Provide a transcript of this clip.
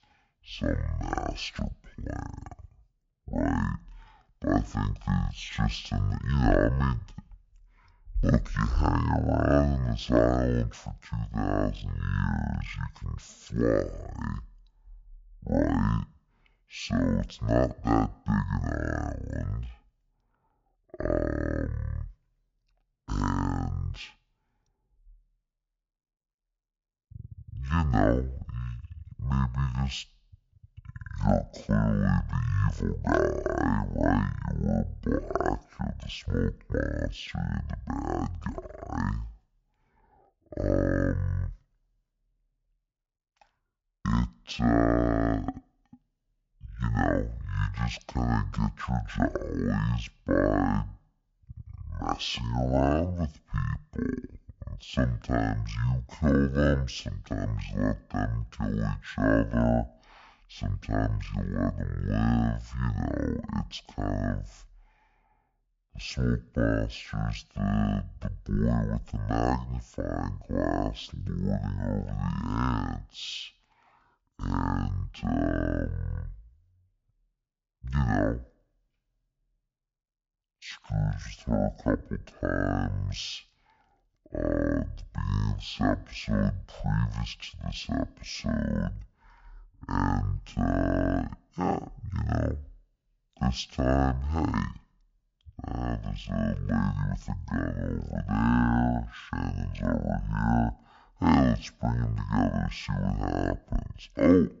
some master plan right but i think that it's just an you know i mean look you hang around in this island for 2000 years you can fly right so it's not that big an island um, and you know maybe just you're clearly the evil guy right you were black you're the smoke monster you're the bad guy um, it uh, you know, you just kind of get your jollies by messing around with people. And sometimes you kill them. Sometimes you let them kill each other. Sometimes you let them live. You know, it's kind of the smoke monsters, the the boy with the magnifying glass lording over the ants, and um, you know, screws with her a couple times. Uh, at the beginning of this episode, previous to this episode, and uh, yeah, you know, this time, hey. Uh, there's a lady with a gun over there. Shannon's over here. Hey, let's bring them together, see what happens. Oh,